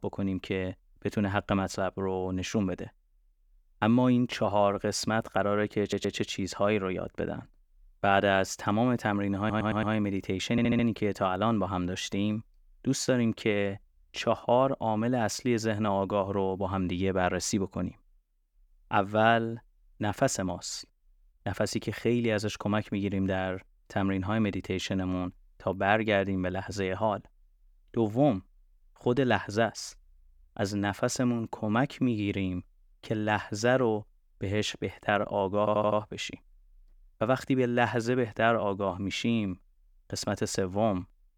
بکنیم که بتونه حق مطلب رو نشون بده اما این چهار قسمت قراره که چه چیزهایی رو یاد بدن بعد از تمام تمرین های مدیتیشنی که تا الان با هم داشتیم دوست داریم که چهار عامل اصلی ذهن آگاه رو با همدیگه بررسی بکنیم اول نفس ماست نفسی که خیلی ازش کمک میگیریم در تمرین های مدیتیشنمون تا برگردیم به لحظه حال دوم خود لحظه است از نفسمون کمک میگیریم که لحظه رو بهش بهتر آگاه بشیم و وقتی به لحظه بهتر آگاه میشیم قسمت سوم